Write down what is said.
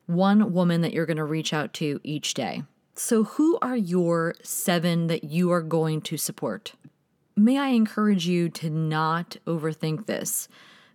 one woman that you're gonna reach out to each day. So, who are your seven that you are going to support? May I encourage you to not overthink this?